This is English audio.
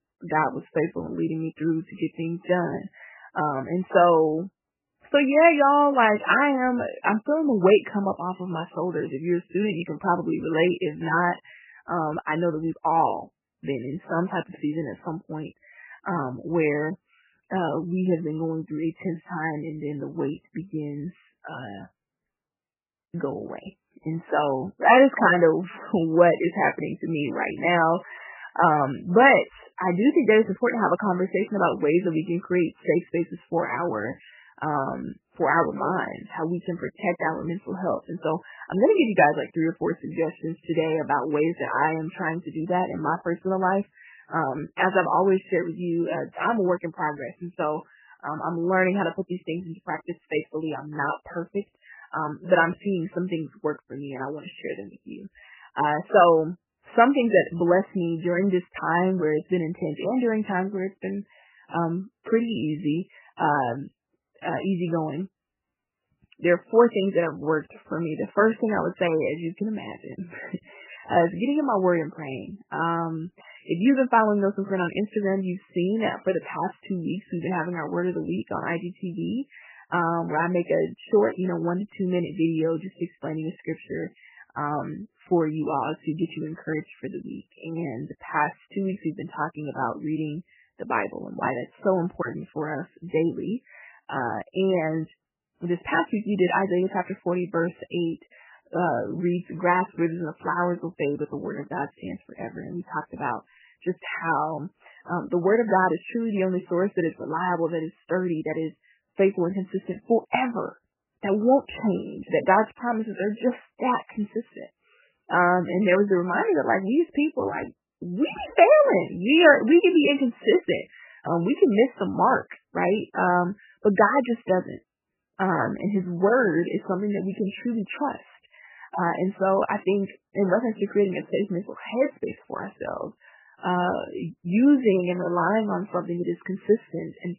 god was faithful in leading me through to get things done um, and so so yeah y'all like i am i'm feeling the weight come up off of my shoulders if you're a student you can probably relate if not um, i know that we've all been in some type of season at some point um, where uh, we have been going through a tense time and then the weight begins uh, Go away. And so that is kind of what is happening to me right now. Um, but I do think that it's important to have a conversation about ways that we can create safe spaces for our. Um, for our minds, how we can protect our mental health. And so, I'm gonna give you guys like three or four suggestions today about ways that I am trying to do that in my personal life. Um, as I've always shared with you, uh, I'm a work in progress. And so, um, I'm learning how to put these things into practice faithfully. I'm not perfect, um, but I'm seeing some things work for me and I wanna share them with you. Uh, so, some things that bless me during this time where it's been intense and during times where it's been um, pretty easy. Uh, uh, Easy going. There are four things that have worked for me. The first thing I would say, as you can imagine, uh, is getting in my word and praying. Um, if you've been following Nose Some current on Instagram, you've seen that for the past two weeks, we've been having our word of the week on IGTV, um, where I make a short, you know, one to two minute video just explaining a scripture um, for you all to get you encouraged for the week. And the past two weeks, we've been talking about reading. The Bible and why that's so important for us daily. Uh, and this past week we did Isaiah chapter 40, verse 8 uh, reads, Grass withers and the flowers will fade, but the word of God stands forever. And we talked about just how um, the word of God is truly the only source that is reliable, that is sturdy, that is faithful and consistent forever, that won't change, that God's promises are just that consistent. Um, and there was the reminder that, like, we as people, like, we be failing we are we can be inconsistent um we can miss the mark right um but god just doesn't um and his word is something that we can truly trust uh and so i think in reference to creating a safe mental headspace for ourselves uh using and relying on something that is consistent and